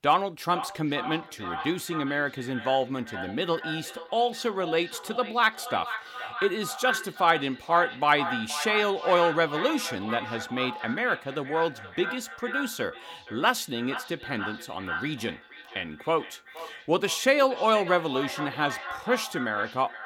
Donald Trump's commitment to reducing America's involvement in the Middle East also relates to the black stuff. It is justified in part by the shale oil revolution that has made America the world's biggest producer, lessening its dependence on the region. End quote: "Well, the shale oil revolution has pushed America